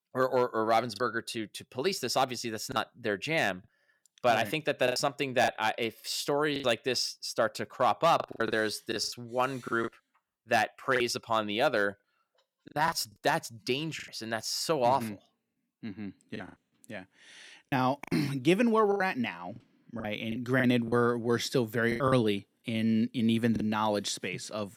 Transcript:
or or, or Robinsberger to to police this. Obviously that's not their jam. but right. I think that that's something that I, if stories like this start to crop up where there's this one group that preys upon the other, that's that's dangerous and that's so awful. Mm-hmm. Mm-hmm. yeah, yeah. Now, given where we're at now, Right. And granted we're we're still very early in in even the knowledge space of